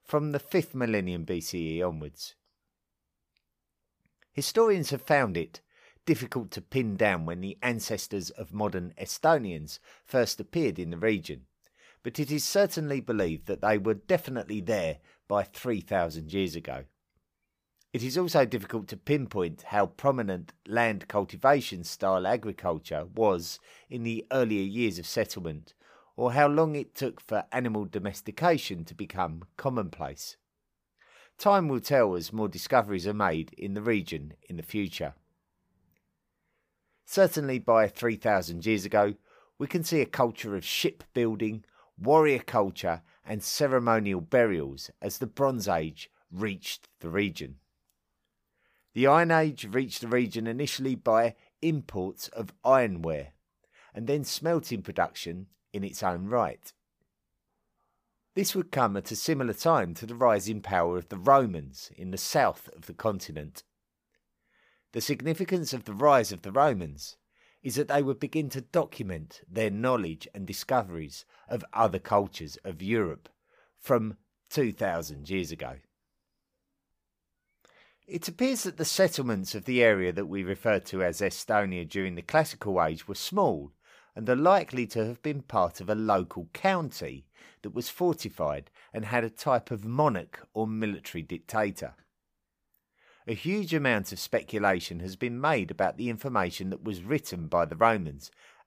from the 5th millennium BCE onwards. Historians have found it. Difficult to pin down when the ancestors of modern Estonians first appeared in the region, but it is certainly believed that they were definitely there by 3,000 years ago. It is also difficult to pinpoint how prominent land cultivation style agriculture was in the earlier years of settlement, or how long it took for animal domestication to become commonplace. Time will tell as more discoveries are made in the region in the future certainly by 3000 years ago we can see a culture of shipbuilding warrior culture and ceremonial burials as the bronze age reached the region the iron age reached the region initially by imports of ironware and then smelting production in its own right this would come at a similar time to the rise in power of the romans in the south of the continent the significance of the rise of the Romans is that they would begin to document their knowledge and discoveries of other cultures of Europe from 2000 years ago. It appears that the settlements of the area that we refer to as Estonia during the Classical Age were small and are likely to have been part of a local county that was fortified and had a type of monarch or military dictator. A huge amount of speculation has been made about the information that was written by the Romans,